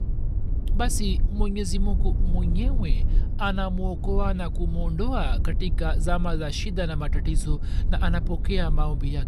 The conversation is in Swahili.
basi mwenyezi mungu mwenyewe anamwokoa na kumwondoa katika zama za shida na matatizo na anapokea maombi